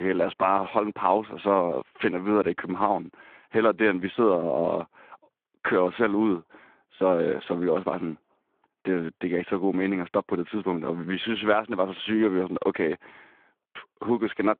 lad os bare holde en pause, og så finder vi ud af det i København. Heller det, end vi sidder og kører os selv ud, så, så vi var også bare sådan, det, det gav ikke så god mening at stoppe på det tidspunkt, og vi synes, at var så syge, og vi var sådan, okay, hooket skal nok